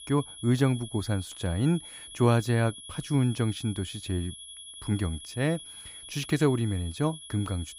의정부 고산수자인, 조화제약 파주운정 신도시 제일분경채 주식회사 우리 매니저,